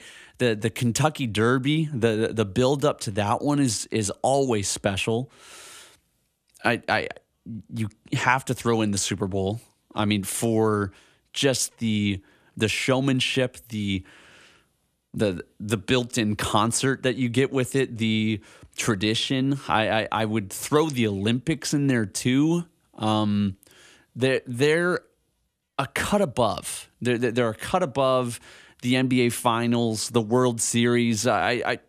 the the Kentucky Derby. the the build up to that one is is always special. I I you have to throw in the Super Bowl. I mean, for just the the showmanship, the the the built in concert that you get with it, the tradition. I I, I would throw the Olympics in there too um they they're a cut above they're, they're a cut above the NBA Finals the World Series I I